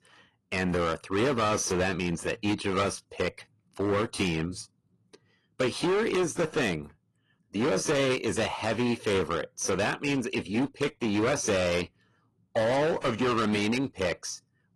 and there are three of us so that means that each of us pick, four teams. But here is the thing. The USA is a heavy favorite. So that means if you pick the USA, all of your remaining picks